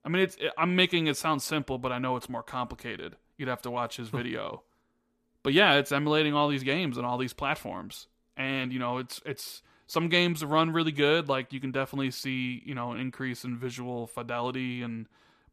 i mean it's it, i'm making it sound simple but i know it's more complicated you'd have to watch his video but yeah it's emulating all these games and all these platforms and you know it's it's some games run really good like you can definitely see you know an increase in visual fidelity and